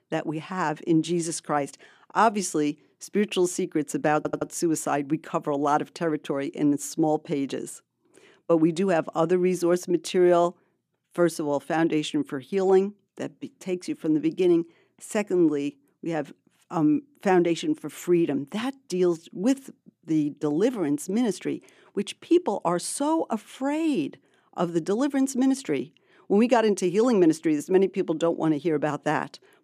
that we have in Jesus Christ, obviously, spiritual secrets about suicide, we cover a lot of territory in the small pages. But we do have other resource material. First of all, Foundation for Healing, that be- takes you from the beginning. Secondly, we have um, Foundation for Freedom that deals with the deliverance ministry, which people are so afraid of the deliverance ministry. When we got into healing ministry, this many people don't want to hear about that.